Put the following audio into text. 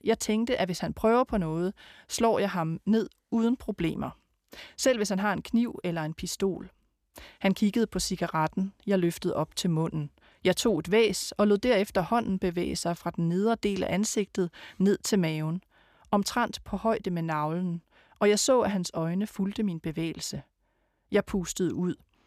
Jeg tænkte, at hvis han prøver på noget, slår jeg ham ned uden problemer. Selv hvis han har en kniv eller en pistol. Han kiggede på cigaretten. Jeg løftede op til munden. Jeg tog et væs og lod derefter hånden bevæge sig fra den nedre del af ansigtet ned til maven. Omtrent på højde med navlen. Og jeg så, at hans øjne fulgte min bevægelse. Jeg pustede ud.